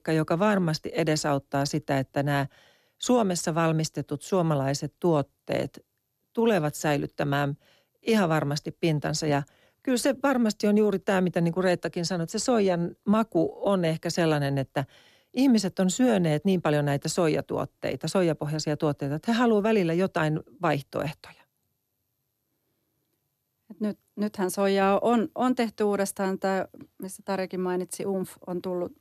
joka varmasti edesauttaa sitä, että nämä Suomessa valmistetut suomalaiset tuotteet tulevat säilyttämään ihan varmasti pintansa. Ja kyllä se varmasti on juuri tämä, mitä niin kuin Reettakin sanoi, että se soijan maku on ehkä sellainen, että ihmiset on syöneet niin paljon näitä soijatuotteita, soijapohjaisia tuotteita, että he haluavat välillä jotain vaihtoehtoja. Et nyt, nythän soijaa on, on, tehty uudestaan, tämä, missä Tarjakin mainitsi, UMF on tullut